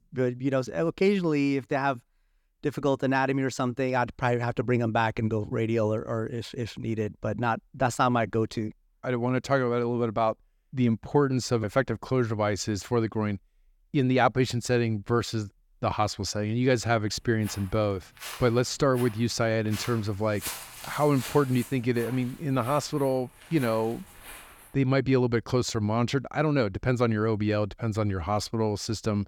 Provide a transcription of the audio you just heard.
but you know, occasionally if they have difficult anatomy or something, I'd probably have to bring them back and go radial or, or if, if needed, but not, that's not my go to. I want to talk about a little bit about the importance of effective closure devices for the groin in the outpatient setting versus. The hospital setting, and you guys have experience in both. But let's start with you, Syed, in terms of like how important do you think it is. I mean, in the hospital, you know, they might be a little bit closer monitored. I don't know. It depends on your OBL, depends on your hospital system.